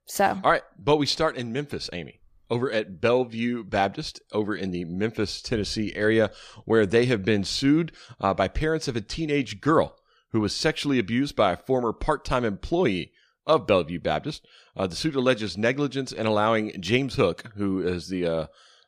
So. All right, but we start in Memphis, Amy. Over at Bellevue Baptist, over in the Memphis, Tennessee area, where they have been sued uh, by parents of a teenage girl who was sexually abused by a former part-time employee of Bellevue Baptist. Uh, the suit alleges negligence and allowing James Hook, who is the uh,